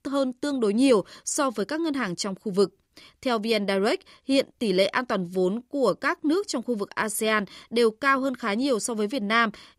hơn tương đối nhiều so với các ngân hàng trong khu vực. Theo VN Direct, hiện tỷ lệ an toàn vốn của các nước trong khu vực ASEAN đều cao hơn khá nhiều so với Việt Nam